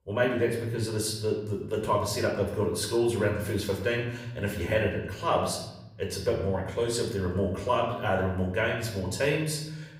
Well, maybe that's because of this, the, the, the type of setup they've got at schools around the first 15. And if you had it at clubs, it's a bit more inclusive. There are more clubs, uh, there are more games, more teams,